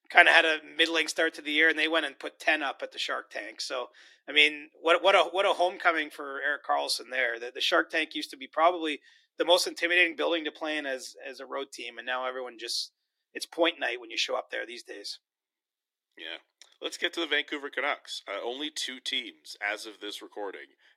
Kind of had a middling start to the year, and they went and put ten up at the Shark Tank. So, I mean, what what a what a homecoming for Eric Carlson there. That the Shark Tank used to be probably the most intimidating building to play in as as a road team, and now everyone just it's point night when you show up there these days. Yeah, let's get to the Vancouver Canucks. Uh, only two teams as of this recording